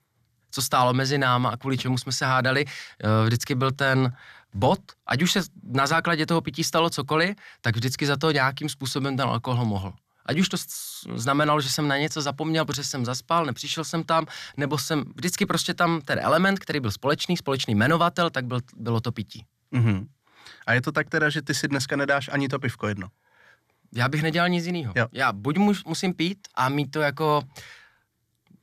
co stálo mezi náma a kvůli čemu jsme se hádali. Uh, vždycky byl ten bod, ať už se na základě toho pití stalo cokoliv, tak vždycky za to nějakým způsobem ten alkohol ho mohl. Ať už to znamenalo, že jsem na něco zapomněl, protože jsem zaspal, nepřišel jsem tam, nebo jsem vždycky prostě tam ten element, který byl společný, společný jmenovatel, tak byl, bylo to pití. Mm-hmm. A je to tak teda, že ty si dneska nedáš ani to pivko jedno? Já bych nedělal nic jiného. Jo. Já buď muž, musím pít a mít to jako,